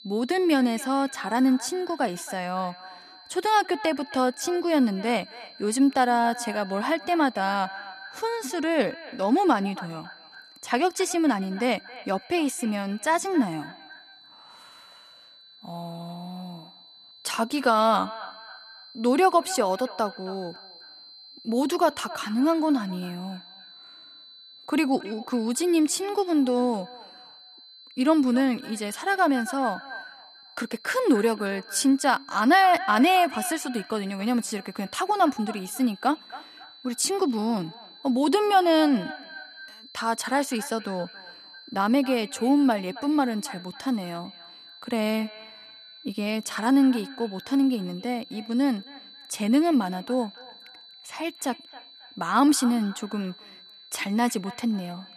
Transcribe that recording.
모든 면에서 잘하는 친구가 있어요. 초등학교 때부터 친구였는데 요즘 따라 제가 뭘할 때마다 훈수를 너무 많이 둬요. 자격지심은 아닌데 옆에 있으면 짜증나요. 어... 자기가 노력 없이 얻었다고 모두가 다 가능한 건 아니에요. 그리고 우, 그 우지 님 친구분도 이런 분은 이제 살아가면서 그렇게 큰 노력을 진짜 안안해 봤을 수도 있거든요. 왜냐면 진짜 이렇게 그냥 타고난 분들이 있으니까. 우리 친구분 모든 면은 다 잘할 수 있어도 남에게 좋은 말 예쁜 말은 잘못 하네요. 그래. 이게 잘하는 게 있고 못 하는 게 있는데 이분은 재능은 많아도 살짝 마음씨는 조금 잘 나지 못했네요.